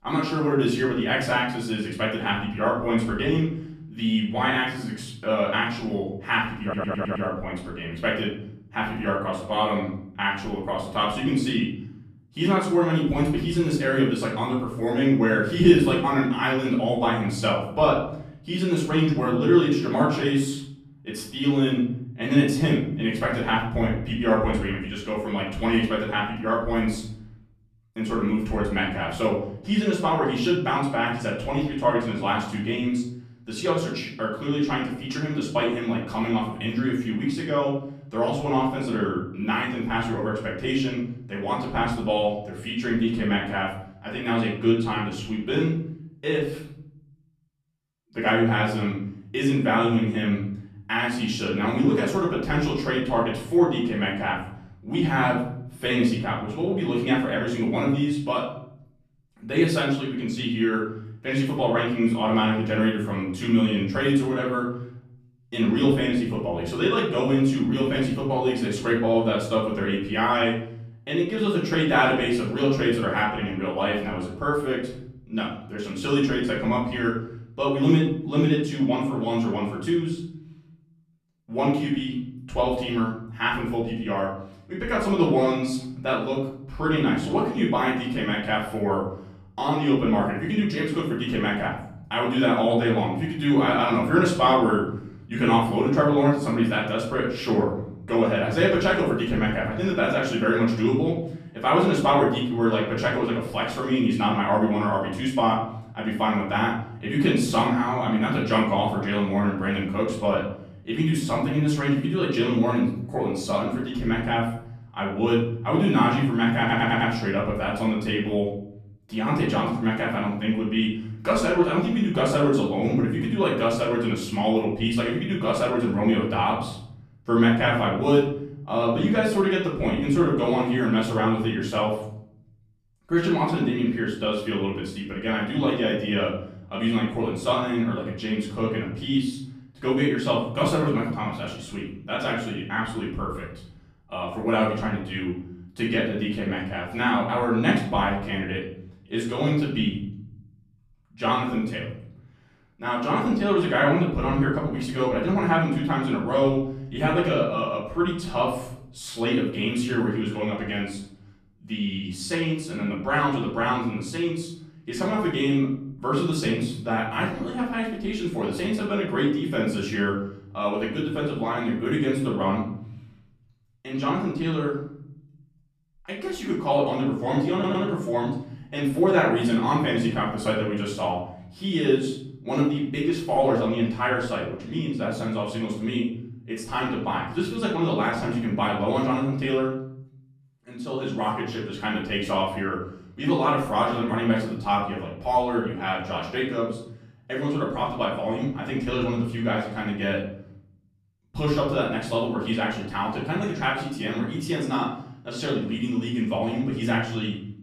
I'm not sure what it is here, but the X axis is expected half PPR points per game. The Y axis is uh, actual half PPR points per game. Expected half PPR across the bottom, actual across the top. So you can see he's not scoring many points, but he's in this area of this like underperforming where he is like on an island all by himself. But he's in this range where literally it's Jamar Chase, it's Thielen, and then it's him in expected half point PPR points per game. If you just go from like 20 expected half PPR points, and sort of move towards Metcalf, so he's in a spot where he should bounce back. He's had 23 targets in his last two games. The Seahawks are, ch- are clearly trying to feature him, despite him like coming off of injury a few weeks ago. They're also an offense that are ninth in pass rate over expectation. They want to pass the ball. They're featuring DK Metcalf. I think that was a good time to sweep in, if the guy who has him isn't valuing him as he should. Now, when we look at sort of potential trade targets for DK Metcalf, we have. Fantasy calc, which is what we'll be looking at for every single one of these, but they essentially we can see here fantasy football rankings automatically generated from two million trades or whatever in real fantasy football league. So they like go into real fantasy football leagues, they scrape all of that stuff with their API, and it gives us a trade database of real trades that are happening in real life. Now, is it perfect? No, there's some silly trades that come up here, but we limit limit it to one for ones or one for twos, one QB, twelve teamer, half and full PPR. We pick out some of the ones that look pretty nice. So, what can you buy DK Metcalf for on the open market? If you can do James Cook for DK Metcalf, I would do that all day long. If you could do, I, I don't know, if you're in a spot where you can offload a Trevor Lawrence and somebody's that desperate, sure, go ahead. Isaiah Pacheco for DK Metcalf. I think that that's actually very much doable. If I was in a spot where D, where like Pacheco was like a flex for me and he's not in my RB one or RB two spot, I'd be fine with that. If you can somehow, I mean, that's a junk off for Jalen Warren and Brandon Cooks, but. If you can do something in this range, if you could do like Jalen Warren and Cortland Sutton for DK Metcalf, I would. I would do Najee for Metcalf straight up if that's on the table. Deontay Johnson for Metcalf, I don't think would be. Gus Edwards, I don't think you can do Gus Edwards alone, but if you could do like Gus Edwards in a small little piece, like if you could do Gus Edwards and Romeo Dobbs for Metcalf, I would. Uh, but you guys sort of get the point. You can sort of go on here and mess around with it yourself. Christian Watson and Damian Pierce does feel a little bit steep, but again, I do like the idea of using like Cortland Sutton or like a James Cook in a piece. Go get yourself. Gus Edwards and Michael Thomas is actually sweet. That's actually absolutely perfect uh, for what I would be trying to do to get to DK Metcalf. Now, our next buy candidate is going to be Jonathan Taylor. Now, Jonathan Taylor was a guy I wanted to put on here a couple weeks ago, but I didn't want to have him two times in a row. He had like a, a, a pretty tough slate of games here where he was going up against the Saints and then the Browns or the Browns and the Saints. He's coming off a game. Versus the Saints, that I didn't really have high expectations for. The Saints have been a great defense this year uh, with a good defensive line. They're good against the run. And Jonathan Taylor, I guess you could call it underperformed. He underperformed. And for that reason, on Fantasy Calc, the site that we just saw, he is one of the biggest fallers on the entire site, which means that sends off signals to me it's time to buy. Because this feels like one of the last times you can buy low on Jonathan Taylor until his rocket ship just kind of takes off here. We have a lot of fraudulent running backs at the top. You have like Pollard, you have Josh Jacobs, everyone's sort of prompted by volume. I think Taylor's one of the few guys that kind of get pushed up to that next level where he's actually talented, kind of like a Travis Etienne, where Etienne's not necessarily leading the league in volume, but he's actually